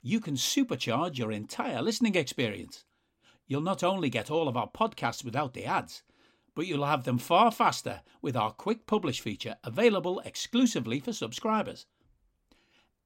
you can supercharge your entire listening experience you'll not only get all of our podcasts without the ads but you'll have them far faster with our quick publish feature available exclusively for subscribers